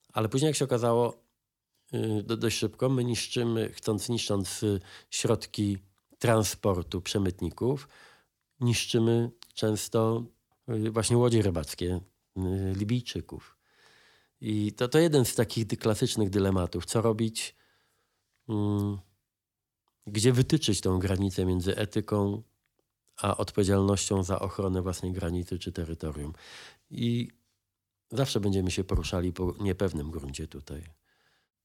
Ale później, jak się okazało, dość szybko my niszczymy, chcąc niszcząc środki transportu przemytników, niszczymy często właśnie łodzie rybackie Libijczyków. I to, to jeden z takich klasycznych dylematów. Co robić? gdzie wytyczyć tą granicę między etyką a odpowiedzialnością za ochronę własnej granicy czy terytorium. I zawsze będziemy się poruszali po niepewnym gruncie tutaj.